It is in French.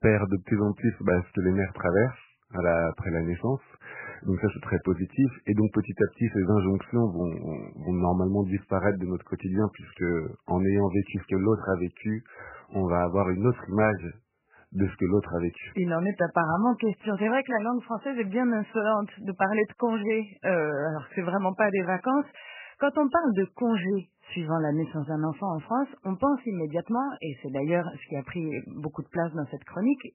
père de plus en plus bah, ce que les mères traversent. À la, après la naissance. Donc, ça, c'est très positif. Et donc, petit à petit, ces injonctions vont, vont normalement disparaître de notre quotidien, puisque en ayant vécu ce que l'autre a vécu, on va avoir une autre image de ce que l'autre a vécu. Il en est apparemment question. C'est vrai que la langue française est bien insolente de parler de congé, euh, alors que ce n'est vraiment pas des vacances. Quand on parle de congé suivant la naissance d'un enfant en France, on pense immédiatement, et c'est d'ailleurs ce qui a pris beaucoup de place dans cette chronique,